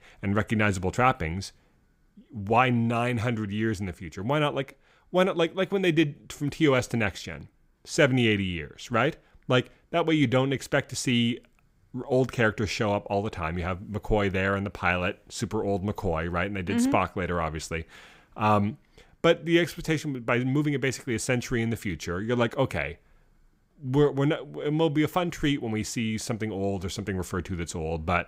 and recognizable trappings why nine hundred years in the future? Why not like why not like, like when they did from TOS to Next Gen 70, 80 years right like that way you don't expect to see old characters show up all the time you have McCoy there in the pilot super old McCoy right and they did mm-hmm. Spock later obviously um, but the expectation by moving it basically a century in the future you're like okay we we're, we're not it will be a fun treat when we see something old or something referred to that's old but